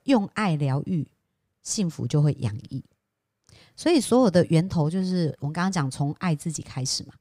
用爱疗愈，幸福就会洋溢。所以所有的源头就是我们刚刚讲，从爱自己开始嘛